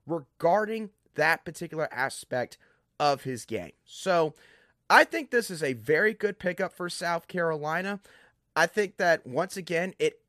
regarding that particular aspect of his game, so I think this is a very good pickup for South Carolina. I think that once again, it